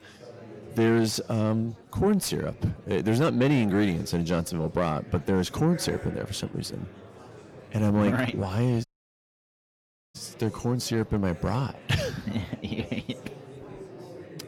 there's um corn syrup. There's not many ingredients in a Johnsonville brat, but there's corn syrup in there for some reason. And I'm like, right. why is there corn syrup in my broth? yeah, right.